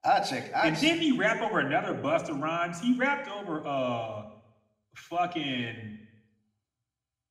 he remake it? Yeah, oh, shoot, Dang. i check. I and then he rapped over another Buster Rhymes. He rapped over uh, fucking